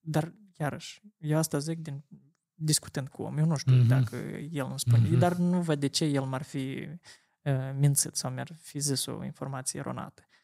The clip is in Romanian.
Dar, iarăși, eu asta zic din discutând cu om. Eu nu știu mm-hmm. dacă el nu spune, mm-hmm. dar nu văd de ce el m-ar fi uh, mințit sau mi-ar fi zis o informație eronată.